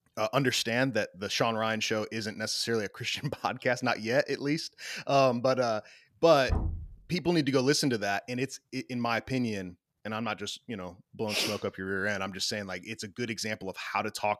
uh, understand that the sean ryan show isn't necessarily a christian podcast not yet at least Um, but uh but people need to go listen to that and it's in my opinion and i'm not just you know blowing smoke up your rear end i'm just saying like it's a good example of how to